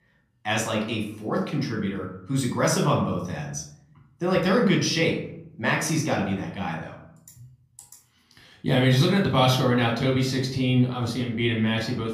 as like a fourth contributor who's aggressive on both ends, then like they're in good shape. maxi has got to be that guy, though. Yeah, I mean, just looking at the box score right now, Toby 16, obviously, Embiid and beating Maxi, both